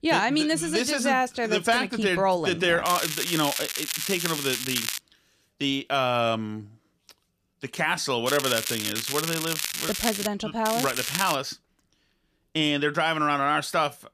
Yeah, the, I mean, this the, is a this disaster. The that's fact that keep they're, rolling, they're uh, you know, it, taking over the the the um the castle whatever that thing is where do they live where? the presidential palace right the palace and they're driving around on our stuff